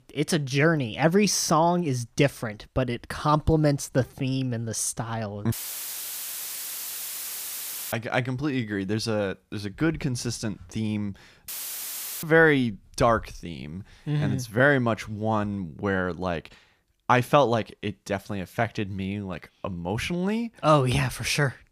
it's a journey every song is different but it complements the theme and the style of mm-hmm. it. I, I completely agree there's a there's a good consistent theme very dark theme mm-hmm. and it's very much one where like I felt like it definitely affected me like emotionally oh yeah for sure